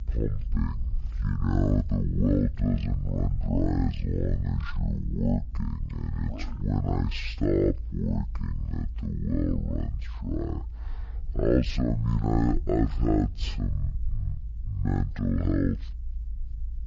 pumping. You know, the well doesn't run dry as long as you're working, and it's right. when I stop working that the well runs dry. And also, I mean, I, I've had some m- mental health